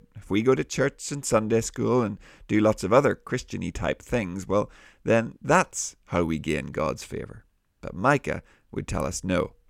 if we go to church and Sunday school and do lots of other Christiany-type things, well, then that's how we gain God's favor. But Micah would tell us, no,